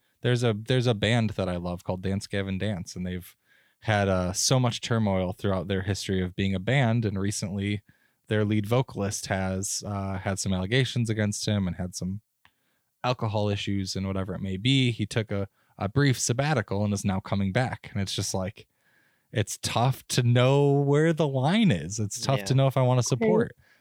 there's a there's a band that i love called dance gavin dance and they've had uh, so much turmoil throughout their history of being a band and recently their lead vocalist has uh, had some allegations against him and had some alcohol issues and whatever it may be he took a, a brief sabbatical and is now coming back and it's just like it's tough to know where the line is. It's tough yeah. to know if I want to support.